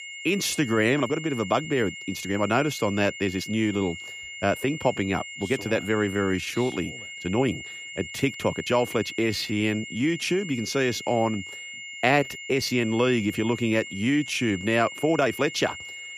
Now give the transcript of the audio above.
Instagram and I've got a bit of a bugbear. At Instagram, I noticed on that there's this new little uh, thing popping up. We'll get Saw to that, that very, very shortly. It's annoying. At TikTok, at Joel Fletcher Sen YouTube, you can see us on at Sen League if you're looking at YouTube. Now, four day Fletcher,